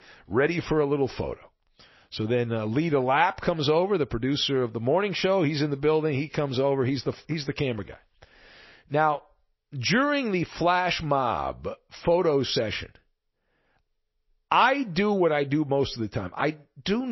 ready for a little photo. So then uh, Lita Lapp comes over, the producer of the morning show. He's in the building. He comes over. He's the He's the camera guy. Now, during the flash mob photo session, I do what I do most of the time. I do